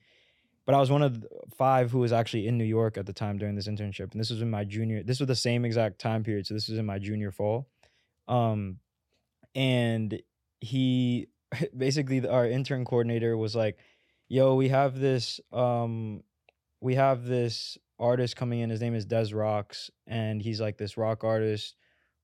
But I was one of the five who was actually in New York at the time during this internship. And this was in my junior. This was the same exact time period. So this was in my junior fall. Um, and he basically our intern coordinator was like, yo, we have this um we have this artist coming in. His name is Des Rocks and he's like this rock artist